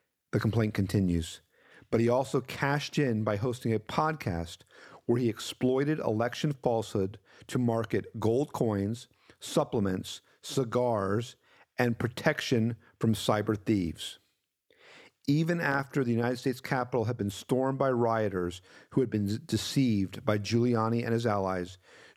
The complaint continues. But he also cashed in by hosting a podcast where he exploited election falsehood to market gold coins, supplements, cigars, and protection from cyber thieves even after the united states capitol had been stormed by rioters who had been z- deceived by giuliani and his allies